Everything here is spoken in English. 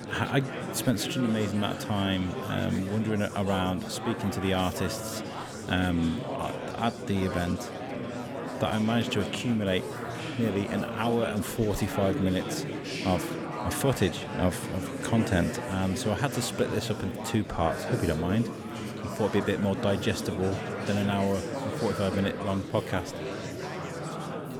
i spent such an amazing amount of time um, wandering around speaking to the artists um, at the event that i managed to accumulate nearly an hour and 45 minutes of of footage of, of content, and so I had to split this up into two parts. Hope you don't mind. I thought it'd be a bit more digestible than an hour and 45 minute long podcast.